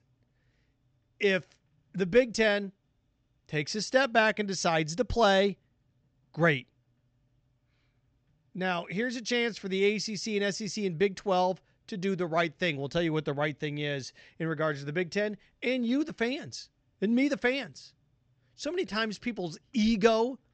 If the Big Ten takes a step back and decides to play, great. Now here's a chance for the ACC and SEC and Big Twelve to do the right thing. We'll tell you what the right thing is in regards to the Big Ten, and you, the fans, and me, the fans. So many times people's ego.